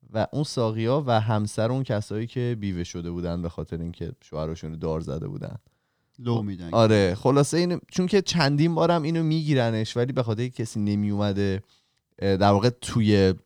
و اون ساقی ها و همسر اون کسایی که بیوه شده بودن به خاطر اینکه رو دار زده بودن لو میدن آره خلاصه این چون که چندین بارم اینو میگیرنش ولی به خاطر این کسی نمیومده در واقع توی